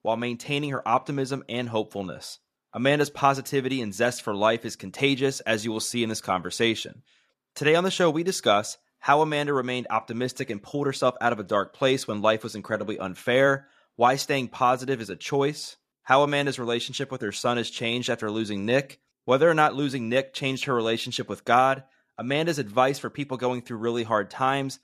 while maintaining her optimism and hopefulness. Amanda's positivity and zest for life is contagious, as you will see in this conversation. Today on the show, we discuss how Amanda remained optimistic and pulled herself out of a dark place when life was incredibly unfair, why staying positive is a choice how amanda's relationship with her son has changed after losing nick whether or not losing nick changed her relationship with god amanda's advice for people going through really hard times